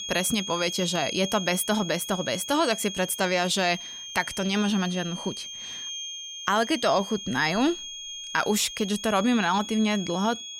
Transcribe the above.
presne poviete, že je to bez toho, bez toho, bez toho, tak si predstavia, že tak to nemôže mať žiadnu chuť. Ale keď to ochutnajú a už keďže to robím relatívne dlho,